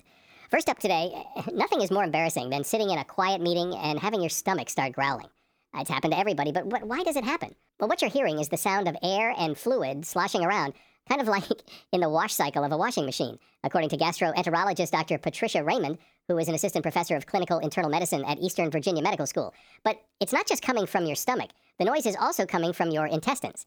First up today, nothing is more embarrassing than sitting in a quiet meeting and having your stomach start growling. It's happened to everybody, but what, why does it happen? Well, what you're hearing is the sound of air and fluid sloshing around, kind of like in the wash cycle of a washing machine, according to gastroenterologist Dr. Patricia Raymond, who is an assistant professor of clinical internal medicine at Eastern Virginia Medical School. But it's not just coming from your stomach, the noise is also coming from your intestines.